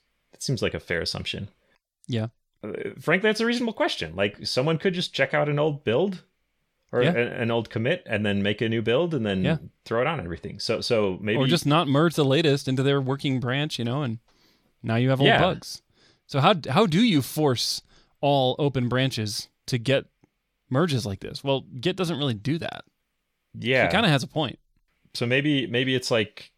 That seems like a fair assumption. Yeah. Uh, frankly, that's a reasonable question. Like, someone could just check out an old build or yeah. an, an old commit and then make a new build and then yeah. throw it on everything. So, so maybe or just not merge the latest into their working branch, you know? And now you have all yeah. bugs. So how how do you force all open branches to get merges like this. Well, Git doesn't really do that. Yeah. It so kinda has a point. So maybe maybe it's like